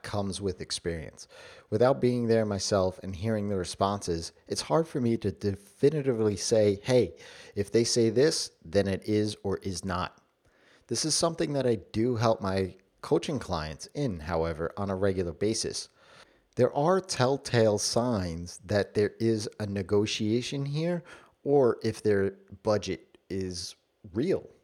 comes with experience. Without being there myself and hearing the responses, it's hard for me to definitively say, hey, if they say this, then it is or is not. This is something that I do help my coaching clients in, however, on a regular basis. There are telltale signs that there is a negotiation here or if their budget is real.